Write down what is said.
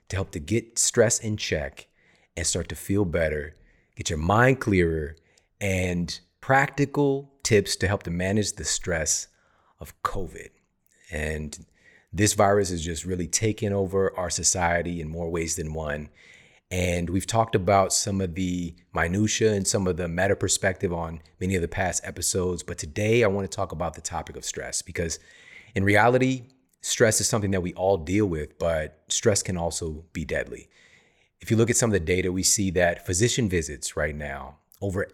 to help to get stress in check and start to feel better, get your mind clearer, and practical tips to help to manage the stress of COVID. And this virus has just really taken over our society in more ways than one. And we've talked about some of the minutiae and some of the meta perspective on many of the past episodes. But today I want to talk about the topic of stress because, in reality, stress is something that we all deal with, but stress can also be deadly. If you look at some of the data, we see that physician visits right now, over